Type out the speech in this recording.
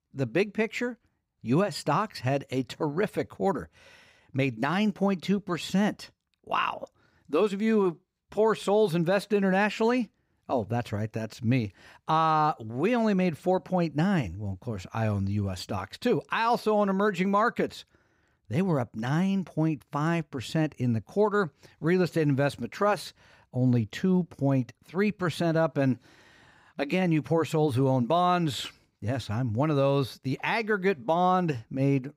the big picture, U.S. stocks had a terrific quarter. Made 9.2%. Wow. Those of you who poor souls invest internationally. Oh, that's right. That's me. Uh, we only made four point nine. Well, of course, I own the U.S. stocks too. I also own emerging markets. They were up nine point five percent in the quarter. Real estate investment trusts. Only 2.3% up. And again, you poor souls who own bonds, yes, I'm one of those. The aggregate bond made